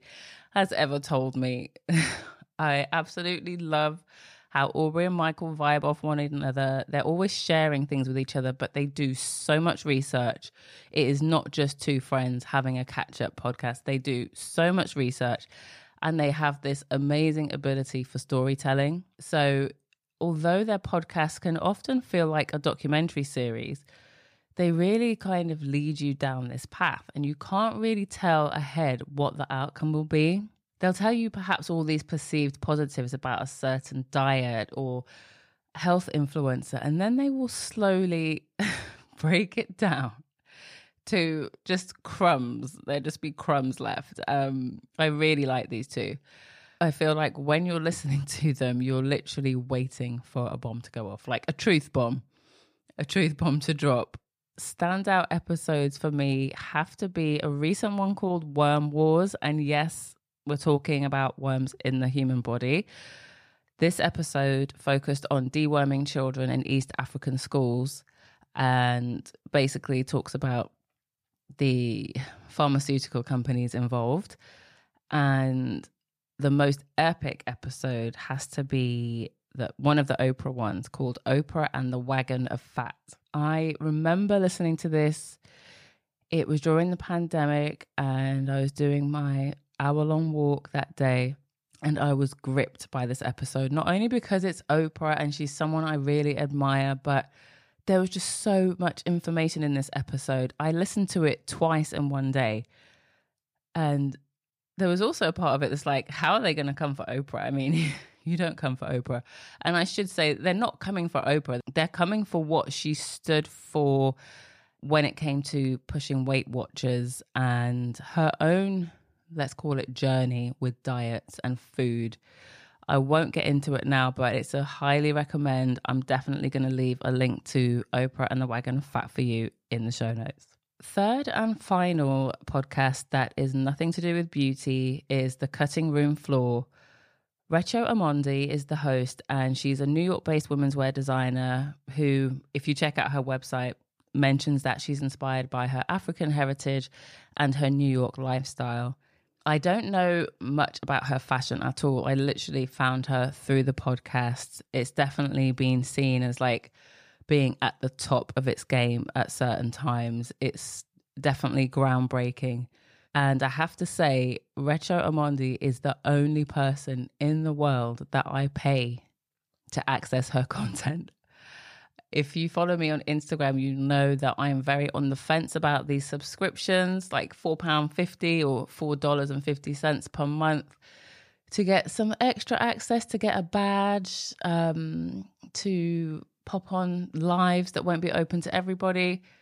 has ever told me. I absolutely love how Aubrey and Michael vibe off one another. They're always sharing things with each other, but they do so much research. It is not just two friends having a catch up podcast, they do so much research. And they have this amazing ability for storytelling. So, although their podcasts can often feel like a documentary series, they really kind of lead you down this path, and you can't really tell ahead what the outcome will be. They'll tell you perhaps all these perceived positives about a certain diet or health influencer, and then they will slowly break it down. To just crumbs, there'd just be crumbs left. Um, I really like these two. I feel like when you're listening to them, you're literally waiting for a bomb to go off, like a truth bomb, a truth bomb to drop. Standout episodes for me have to be a recent one called Worm Wars. And yes, we're talking about worms in the human body. This episode focused on deworming children in East African schools and basically talks about. The pharmaceutical companies involved, and the most epic episode has to be that one of the Oprah ones called Oprah and the Wagon of Fat. I remember listening to this, it was during the pandemic, and I was doing my hour long walk that day, and I was gripped by this episode not only because it's Oprah and she's someone I really admire, but there was just so much information in this episode. I listened to it twice in one day. And there was also a part of it that's like, how are they going to come for Oprah? I mean, you don't come for Oprah. And I should say, they're not coming for Oprah. They're coming for what she stood for when it came to pushing Weight Watchers and her own, let's call it, journey with diets and food. I won't get into it now, but it's a highly recommend. I'm definitely going to leave a link to Oprah and the Wagon Fat for You in the show notes. Third and final podcast that is nothing to do with beauty is The Cutting Room Floor. Retro Amondi is the host, and she's a New York based women's wear designer who, if you check out her website, mentions that she's inspired by her African heritage and her New York lifestyle. I don't know much about her fashion at all. I literally found her through the podcast. It's definitely been seen as like being at the top of its game at certain times. It's definitely groundbreaking. And I have to say, Retro Amandi is the only person in the world that I pay to access her content. If you follow me on Instagram, you know that I am very on the fence about these subscriptions like £4.50 or $4.50 per month to get some extra access, to get a badge, um, to pop on lives that won't be open to everybody.